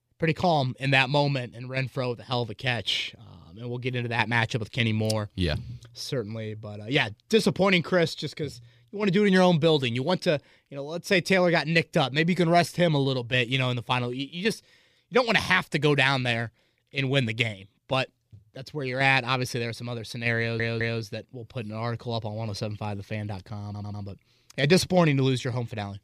pretty calm in that moment, and Renfro the hell of a catch. Um, and we'll get into that matchup with Kenny Moore. Yeah, certainly. But uh, yeah, disappointing, Chris. Just because you want to do it in your own building, you want to, you know, let's say Taylor got nicked up, maybe you can rest him a little bit, you know, in the final. You, you just you don't want to have to go down there and win the game, but. That's where you're at. Obviously, there are some other scenarios that we'll put in an article up on 1075 thefancom But yeah, disappointing to lose your home finale.